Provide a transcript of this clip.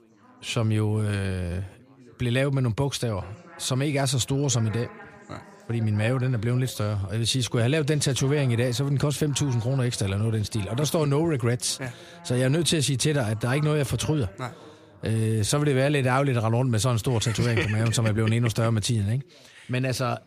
som jo øh, blev lavet med nogle bogstaver, som ikke er så store som i dag. Nej. Fordi min mave, den er blevet lidt større. Og jeg vil sige, skulle jeg have lavet den tatovering i dag, så ville den koste 5.000 kroner ekstra, eller noget den stil. Og ja. der står no regrets. Ja. Så jeg er nødt til at sige til dig, at der er ikke noget, jeg fortryder. Nej. Øh, så vil det være lidt at rundt med sådan en stor tatovering på maven, som er blevet endnu større med tiden. Ikke? Men, altså,